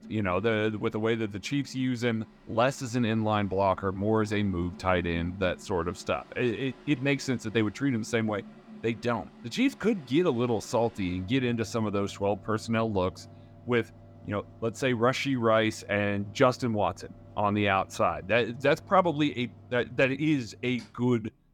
You know, the with the way that the Chiefs use him less as an inline blocker, more as a move tight end, that sort of stuff. It, it, it makes sense that they would treat him the same way they don't. The Chiefs could get a little salty and get into some of those 12 personnel looks with, you know, let's say Rushi Rice and Justin Watson on the outside. That that's probably a that that is a good